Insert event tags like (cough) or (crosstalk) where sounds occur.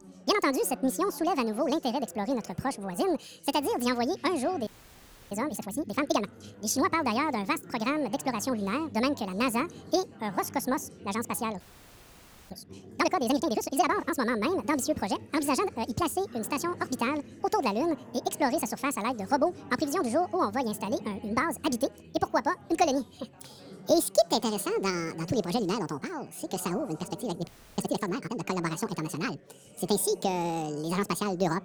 Bien entendu, cette mission soulève à nouveau l'intérêt d'explorer notre proche voisine, c'est-à-dire d'y envoyer un jour des hommes et cette fois-ci des femmes également. Les Chinois parlent d'ailleurs d'un vaste programme d'exploration lunaire, de même que la NASA et un Roscosmos, l'agence spatiale russe. Dans le cas des Américains et des Russes, ils élaborent en ce moment même d'ambitieux projets envisageant y placer une station orbitale autour de la Lune et explorer sa surface à l'aide de robots en prévision du jour où on va y installer un, une base habitée et pourquoi pas une colonie. (laughs) Et ce qui est intéressant dans, dans tous les projets lunaires dont on parle, c'est que ça ouvre une perspective, des perspectives extraordinaires en termes de collaboration internationale. C'est ainsi que les agences spatiales